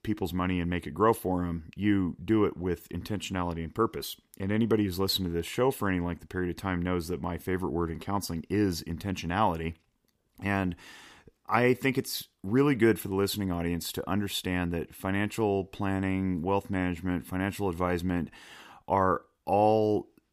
People's money and make it grow for them. You do it with intentionality and purpose. And anybody who's listened to this show for any length of period of time knows that my favorite word in counseling is intentionality. And I think it's really good for the listening audience to understand that financial planning, wealth management, financial advisement are all